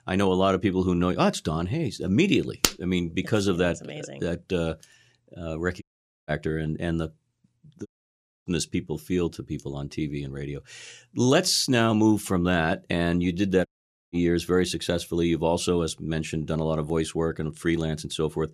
i know a lot of people who know you oh it's don hayes immediately i mean because it's, it's of that amazing that uh, uh, recognition factor and and the the closeness people feel to people on TV and radio. Let's now move from that. And you did that many years, very successfully. You've also, as mentioned, done a lot of voice work and freelance and so forth.